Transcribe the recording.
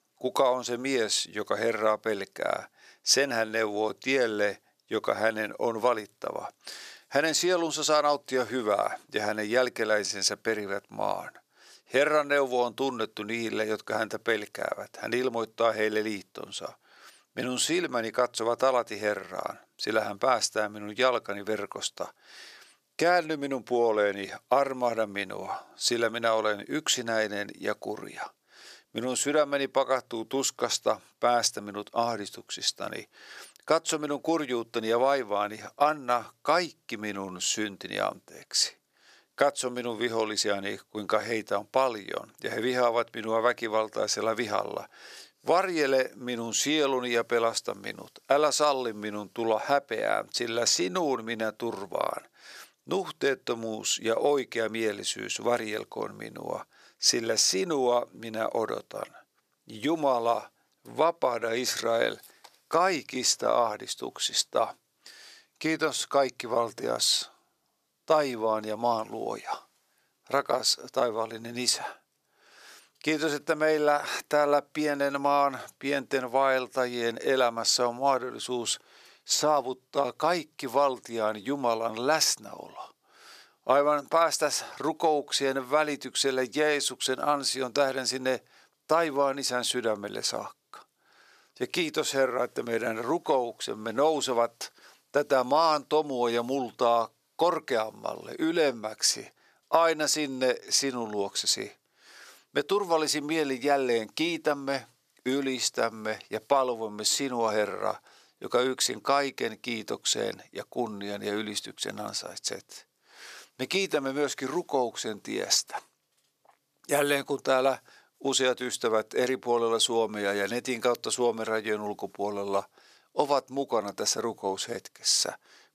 Kuka on se mies, joka Herraa pelkää? Sen hän neuvoo tielle, joka hänen on valittava. Hänen sielunsa saa nauttia hyvää, ja hänen jälkeläisensä perivät maan. Herran neuvo on tunnettu niille, jotka häntä pelkäävät. Hän ilmoittaa heille liittonsa. Minun silmäni katsovat alati Herraan, sillä Hän päästää minun jalkani verkosta. Käänny minun puoleeni, armahda minua, sillä minä olen yksinäinen ja kurja. Minun sydämeni pakahtuu tuskasta, päästä minut ahdistuksistani. Katso minun kurjuuttani ja vaivaani, anna kaikki minun syntini anteeksi. Katso minun vihollisiani, kuinka heitä on paljon, ja he vihaavat minua väkivaltaisella vihalla. Varjele minun sieluni ja pelasta minut. Älä salli minun tulla häpeään, sillä sinuun minä turvaan. Nuhteettomuus ja oikea mielisyys varjelkoon minua, sillä sinua minä odotan. Jumala, vapaada Israel, kaikista ahdistuksista. Kiitos kaikki valtias taivaan ja maan luoja, rakas taivaallinen isä. Kiitos, että meillä täällä pienen maan, pienten vaeltajien elämässä on mahdollisuus saavuttaa kaikki valtiaan Jumalan läsnäolo. Aivan päästä rukouksien välityksellä Jeesuksen ansion tähden sinne taivaan isän sydämelle saakka. Ja kiitos Herra, että meidän rukouksemme nousevat tätä maan tomua ja multaa korkeammalle, ylemmäksi, aina sinne sinun luoksesi. Me turvallisin mieli jälleen kiitämme, ylistämme ja palvomme sinua Herra, joka yksin kaiken kiitokseen ja kunnian ja ylistyksen ansaitset. Me kiitämme myöskin rukouksen tiestä. Jälleen kun täällä useat ystävät eri puolella Suomea ja netin kautta Suomen rajojen ulkopuolella ovat mukana tässä rukoushetkessä.